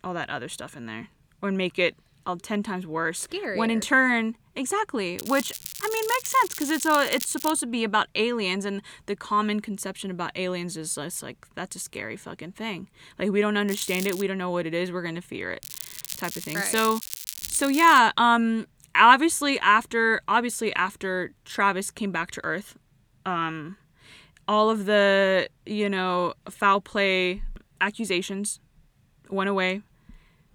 all that other stuff in there, or make it all ten times worse. Scary. When in turn, exactly, which I mean makes sense because it's a, it's supposed to be about aliens and the common conception about aliens is less, like that's a scary fucking thing. Like we don't understand it, we don't know what it is, we're gonna fear it, type of thing. Right. So, so yeah. Um, obviously after obviously after Travis came back to Earth, um, all of the you know foul play. Accusations went away.